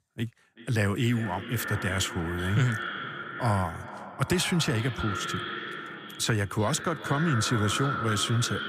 ikke? at lave EU om efter deres hoved. Ikke? Mm-hmm. Og, og det synes jeg ikke er positivt. Så jeg kunne også godt komme i en situation, hvor jeg synes,